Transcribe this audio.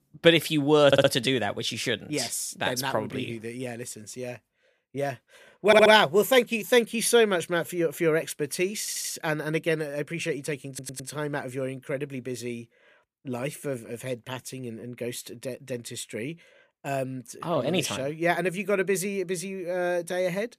but if you were to do that, which you shouldn't, yes, that's that probably. Yeah, listens. Yeah, yeah. Wow. Well, thank you, thank you so much, Matt, for your for your expertise and and again, I appreciate you taking time out of your incredibly busy life of, of head patting and, and ghost de- dentistry. Um, oh, any Yeah. And have you got a busy busy uh, day ahead?